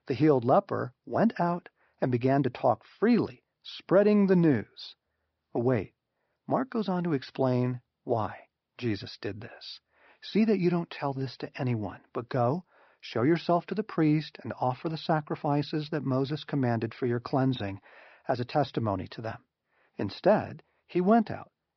The healed leper went out. And began to talk freely, spreading the news. Oh, wait, Mark goes on to explain why Jesus did this. See that you don't tell this to anyone, but go, show yourself to the priest, and offer the sacrifices that Moses commanded for your cleansing as a testimony to them. Instead, he went out